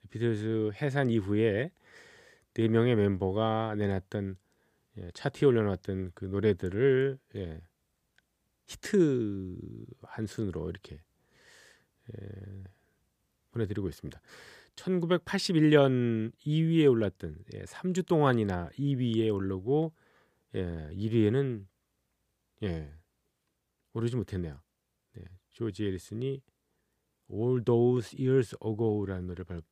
비틀스 해산 이후에 네 명의 멤버가 내놨던 예, 차트 올려놨던 그 노래들을. 예, 히트 한순으로 이렇게 보내 드리고 있습니다. 1981년 2위에 올랐던 예, 3주 동안이나 2위에 오르고 1위에는 예, 예, 오르지 못했네요. 예, 조지에리슨이 All Those Years Ago라는 노래를